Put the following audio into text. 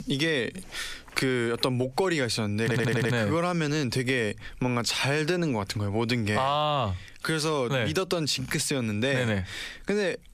이게 그 어떤 목걸이가 있었는데, 네. 그걸 하면은 되게 뭔가 잘 되는 것 같은 거예요, 모든 게. 아. 그래서 네. 믿었던 징크스였는데, 네네. 근데